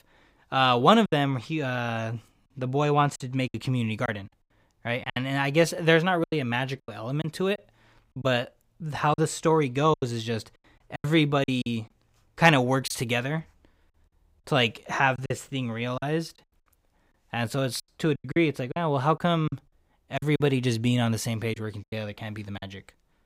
Uh, one of them, he uh, the boy, wants to make a community garden. Right, and and I guess there's not really a magical element to it, but how the story goes is just everybody kind of works together to like have this thing realized, and so it's to a degree it's like, well, how come everybody just being on the same page, working together, can't be the magic?